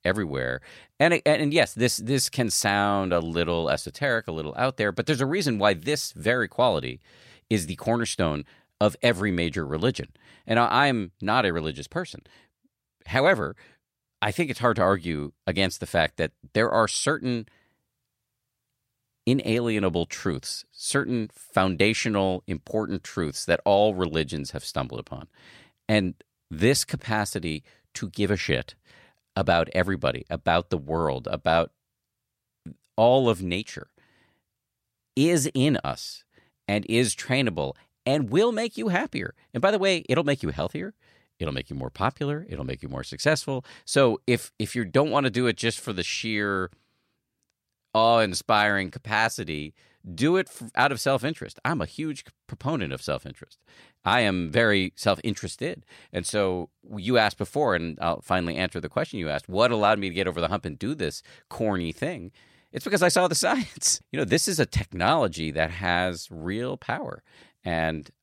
everywhere, and it, and yes, this this can sound a little esoteric, a little out there, but there's a reason why this very quality is the cornerstone. Of every major religion. And I'm not a religious person. However, I think it's hard to argue against the fact that there are certain inalienable truths, certain foundational, important truths that all religions have stumbled upon. And this capacity to give a shit about everybody, about the world, about all of nature is in us and is trainable and will make you happier. And by the way, it'll make you healthier, it'll make you more popular, it'll make you more successful. So if if you don't want to do it just for the sheer awe inspiring capacity, do it f- out of self-interest. I'm a huge proponent of self-interest. I am very self-interested. And so you asked before and I'll finally answer the question you asked, what allowed me to get over the hump and do this corny thing? It's because I saw the science. You know, this is a technology that has real power. And